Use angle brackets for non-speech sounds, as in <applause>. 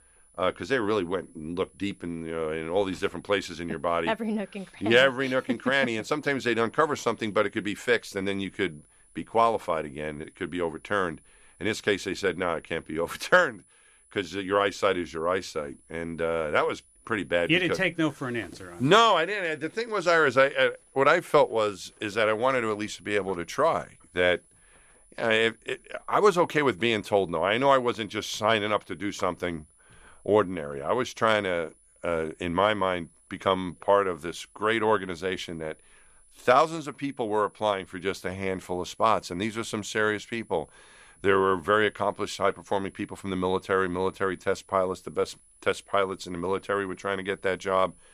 Because uh, they really went and looked deep in, you know, in all these different places in your body, every nook and cranny, yeah, every nook and cranny, <laughs> and sometimes they'd uncover something, but it could be fixed, and then you could be qualified again. It could be overturned. In this case, they said, "No, it can't be overturned," because your eyesight is your eyesight, and uh, that was pretty bad. You because... didn't take no for an answer. No, that. I didn't. The thing was, I was I, I, What I felt was is that I wanted to at least be able to try that. I, it, I was okay with being told no. I know I wasn't just signing up to do something. Ordinary. I was trying to, uh, in my mind, become part of this great organization that thousands of people were applying for just a handful of spots, and these were some serious people. There were very accomplished, high-performing people from the military, military test pilots, the best test pilots in the military, were trying to get that job,